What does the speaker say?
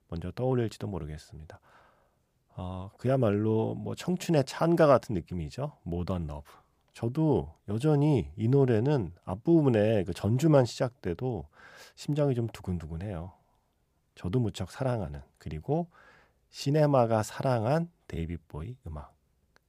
먼저 떠올릴지도 모르겠습니다. 어, 그야말로 뭐 청춘의 찬가 같은 느낌이죠. 모던 러브 저도 여전히 이 노래는 앞부분에 그 전주만 시작돼도 심장이 좀 두근두근해요. 저도 무척 사랑하는 그리고 시네마가 사랑한 데이비보이 음악